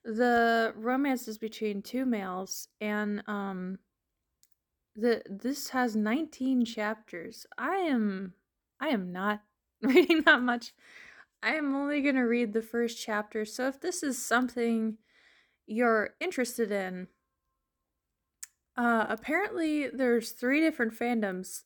the romance is between two males, and um, the this has nineteen chapters. I am. I am not reading that much. I am only gonna read the first chapter. So if this is something you're interested in, uh, apparently there's three different fandoms: